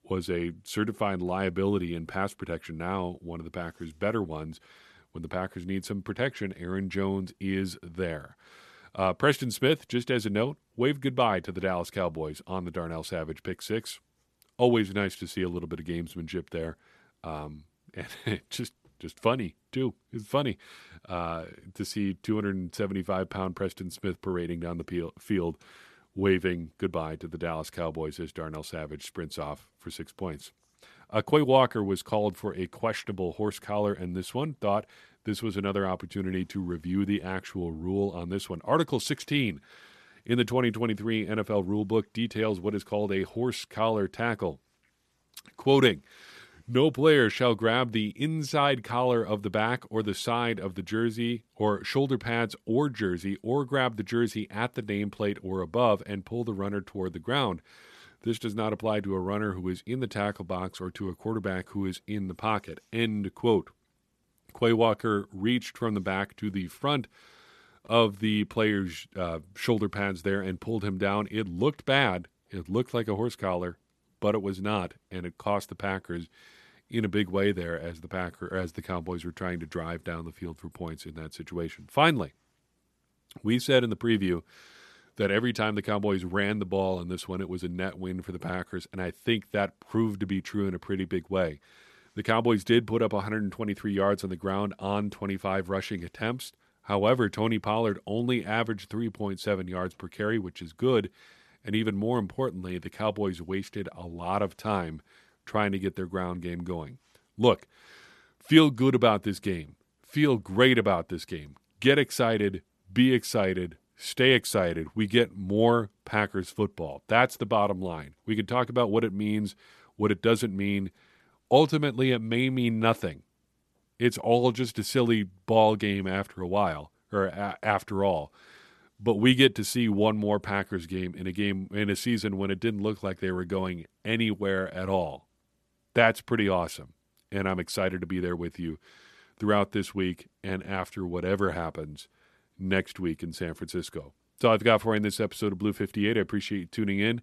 was a certified liability in pass protection. Now, one of the Packers' better ones. When the Packers need some protection, Aaron Jones is there. Uh, Preston Smith, just as a note, waved goodbye to the Dallas Cowboys on the Darnell Savage pick six. Always nice to see a little bit of gamesmanship there, um, and just just funny too. It's funny uh, to see 275-pound Preston Smith parading down the pe- field, waving goodbye to the Dallas Cowboys as Darnell Savage sprints off for six points. A uh, Quay Walker was called for a questionable horse collar, and this one thought. This was another opportunity to review the actual rule on this one. Article 16 in the 2023 NFL rulebook details what is called a horse collar tackle. Quoting, no player shall grab the inside collar of the back or the side of the jersey or shoulder pads or jersey or grab the jersey at the nameplate or above and pull the runner toward the ground. This does not apply to a runner who is in the tackle box or to a quarterback who is in the pocket. End quote. Quay Walker reached from the back to the front of the player's uh, shoulder pads there and pulled him down. It looked bad. It looked like a horse collar, but it was not. And it cost the Packers in a big way there as the Packer, as the Cowboys were trying to drive down the field for points in that situation. Finally, we said in the preview that every time the Cowboys ran the ball in this one, it was a net win for the Packers. And I think that proved to be true in a pretty big way. The Cowboys did put up 123 yards on the ground on 25 rushing attempts. However, Tony Pollard only averaged 3.7 yards per carry, which is good. And even more importantly, the Cowboys wasted a lot of time trying to get their ground game going. Look, feel good about this game. Feel great about this game. Get excited. Be excited. Stay excited. We get more Packers football. That's the bottom line. We can talk about what it means, what it doesn't mean ultimately it may mean nothing it's all just a silly ball game after a while or a- after all but we get to see one more packers game in a game in a season when it didn't look like they were going anywhere at all that's pretty awesome and i'm excited to be there with you throughout this week and after whatever happens next week in san francisco so i've got for you in this episode of blue 58 i appreciate you tuning in